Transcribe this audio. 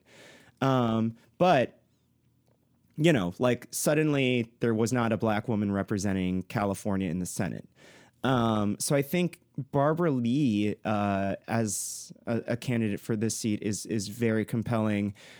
um, but you know like suddenly there was not a black woman representing california in the senate um, so I think Barbara Lee, uh, as a, a candidate for this seat, is, is very compelling,